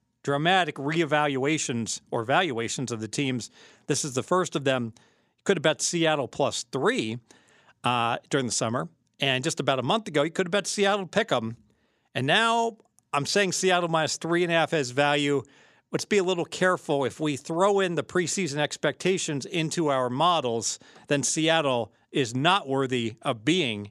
dramatic reevaluations or valuations of the teams. This is the first of them. could have bet Seattle plus three uh, during the summer, and just about a month ago you could have bet Seattle pick them. And now I'm saying Seattle minus three and a half has value. Let's be a little careful. If we throw in the preseason expectations into our models, then Seattle is not worthy of being